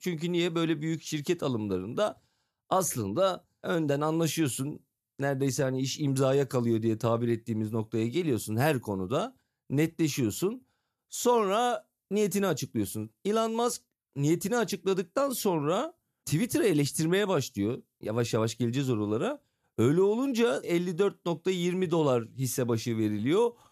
niye böyle büyük şirket alımlarında aslında önden anlaşıyorsun neredeyse hani iş imzaya kalıyor diye tabir ettiğimiz noktaya geliyorsun her konuda netleşiyorsun. Sonra niyetini açıklıyorsun. Elon Musk niyetini açıkladıktan sonra Twitter'ı eleştirmeye başlıyor. Yavaş yavaş geleceğiz oralara. Öyle olunca 54.20 dolar hisse başı veriliyor.